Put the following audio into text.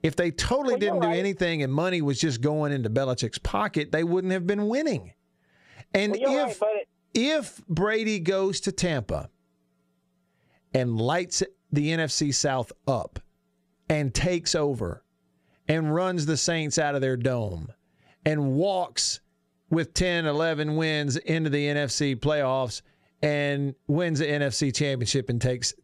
If they totally well, didn't right. do anything and money was just going into Belichick's pocket, they wouldn't have been winning. And well, if, right if Brady goes to Tampa and lights the NFC South up and takes over and runs the saints out of their dome and walks with 10 11 wins into the nfc playoffs and wins the nfc championship and takes